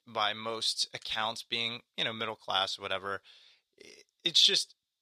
by most accounts being you know middle class or whatever it's just